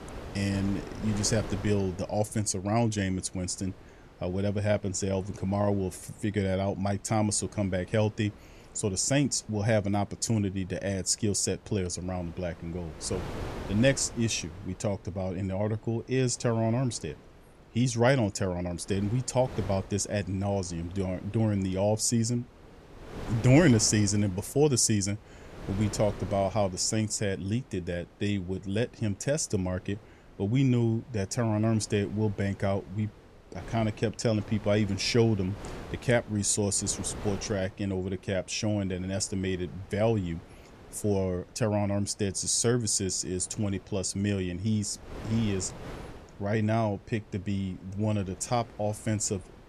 and you just have to build the offense around Jameis Winston. Uh, whatever happens, Elvin Kamara will f- figure that out. Mike Thomas will come back healthy. So the Saints will have an opportunity to add skill set players around the black and gold. So the next issue we talked about in the article is Teron Armstead. He's right on Teron Armstead, and we talked about this ad nauseum during, during the offseason, during the season, and before the season. When we talked about how the Saints had leaked it that they would let him test the market but we knew that Teron Armstead will Bank out we I kind of kept telling people I even showed them the cap resources from sport track and over the cap showing that an estimated value for Teron Armstead's services is 20 plus million he's he is right now picked to be one of the top offensive